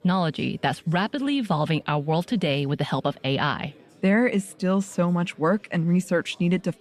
that's rapidly evolving our world today with the help of AI. There is still so much work and research needed to